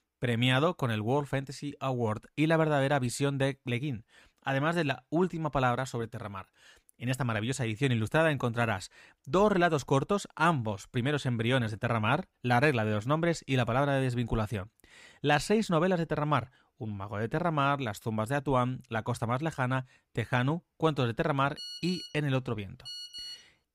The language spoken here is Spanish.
Premiado con el World Fantasy Award y la verdadera visión de Le Guin, además de la última palabra sobre Terramar. En esta maravillosa edición ilustrada encontrarás dos relatos cortos, ambos primeros embriones de Terramar, La regla de los nombres y la palabra de desvinculación, las seis novelas de Terramar, Un mago de Terramar, Las zumbas de Atuán, La Costa Más Lejana, Tejanu, Cuentos de Terramar, y En el Otro Viento.